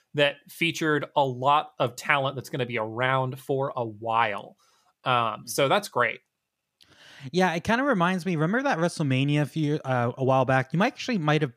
that featured a lot of talent that's going to be around for a while Um, so that's great yeah it kind of reminds me remember that wrestlemania few, uh, a while back you might actually might have